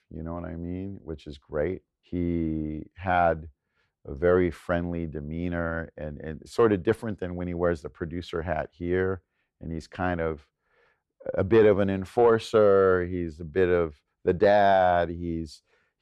you know what i mean which is great he had a very friendly demeanor and, and sort of different than when he wears the producer hat here and he's kind of a bit of an enforcer he's a bit of the dad he's,